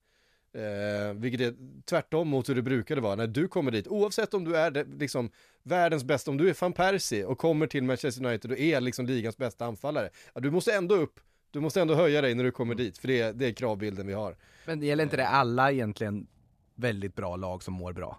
Eh, vilket är tvärtom mot hur det brukade vara. När du kommer dit, oavsett om du är det, liksom världens bästa, om du är fan Persie och kommer till Manchester United och är liksom ligans bästa anfallare. Ja, du måste ändå upp, Du måste ändå höja dig när du kommer dit, för det, det är kravbilden vi har. Men det gäller inte det alla egentligen väldigt bra lag som mår bra?